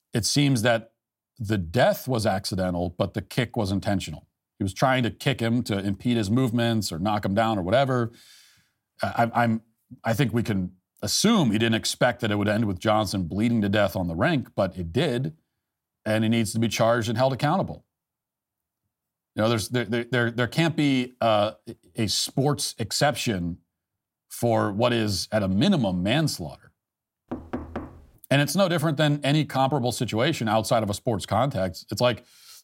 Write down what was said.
it seems that the death was accidental, but the kick was intentional. he was trying to kick him to impede his movements or knock him down or whatever. i, I'm, I think we can assume he didn't expect that it would end with johnson bleeding to death on the rink, but it did. and he needs to be charged and held accountable. You know, there's, there, there, there can't be uh, a sports exception for what is at a minimum manslaughter. And it's no different than any comparable situation outside of a sports context. It's like,